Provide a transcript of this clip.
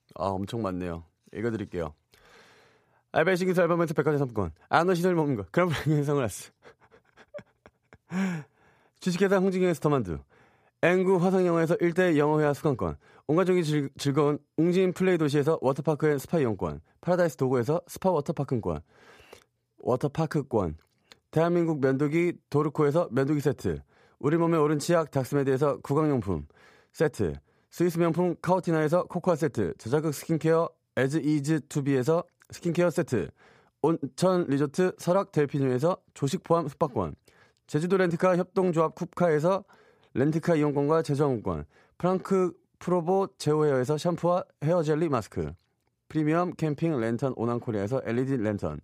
아, 엄청 많네요. 읽어 드릴게요. 알바이 싱키스알바멘트 백화점 품권 아, 노 시절 먹는 거. 그런브랜상을 왔어. 주식회사 홍진경에서 터만두. 엔구 화성 영화에서 일대 영어회화 영화 수강권, 온가족이 즐거운 웅진 플레이 도시에서 워터파크의 스파 이용권, 파라다이스 도구에서 스파 워터파크권, 워터파크권, 대한민국 면도기 도르코에서 면도기 세트, 우리 몸에 오른치약 닥스메드에서 구강용품 세트, 스위스 명품 카우티나에서 코코아 세트, 저작극 스킨케어 에즈이즈투비에서 스킨케어 세트, 온천 리조트 설악 대피뉴에서 조식 포함 숙박권, 제주도 렌트카 협동조합 쿠카에서 렌트카 이용권과 재정권, 프랑크 프로보 제우헤어에서 샴푸와 헤어젤리 마스크, 프리미엄 캠핑 랜턴 오난코리아에서 LED 랜턴,